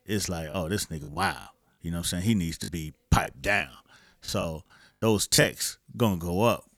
It's like, Oh, this nigga. Wow. You know what I'm saying? He needs to be piped down. So those texts going to go up